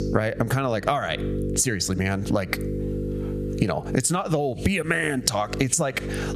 right i'm kind of like all right seriously man like you know it's not the whole be a man talk it's like